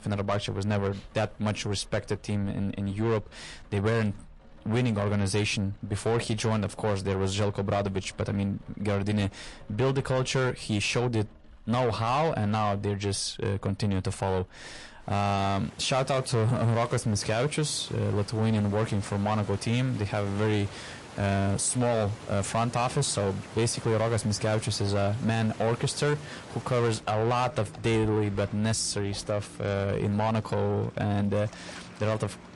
Fenerbahce was never that much respected team in, in Europe. They weren't. Winning organization. Before he joined, of course, there was Jelko Bradovic, but I mean, Gardine built the culture, he showed it know how, and now they're just uh, continuing to follow. Um, shout out to Rokas Miscavicius, uh, Lithuanian working for Monaco team. They have a very uh, small uh, front office. So basically, Rokas Miscavicius is a man orchestra who covers a lot of daily but necessary stuff uh, in Monaco, and uh, there are a lot of